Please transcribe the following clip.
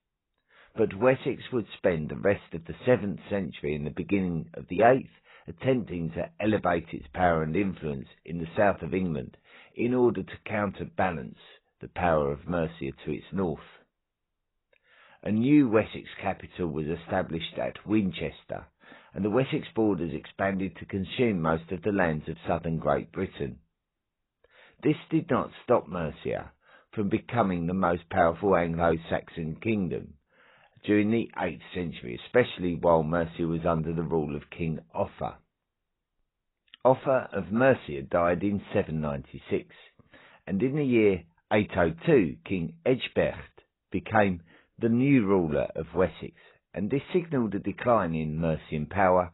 But Wessex would spend the rest of the 7th century and the beginning of the 8th attempting to elevate its power and influence in the south of England in order to counterbalance the power of Mercia to its north. A new Wessex capital was established at Winchester, and the Wessex borders expanded to consume most of the lands of southern Great Britain. This did not stop Mercia from becoming the most powerful Anglo Saxon kingdom. During the 8th century, especially while Mercia was under the rule of King Offa. Offa of Mercia died in 796, and in the year 802, King Edgbert became the new ruler of Wessex, and this signalled a decline in Mercian power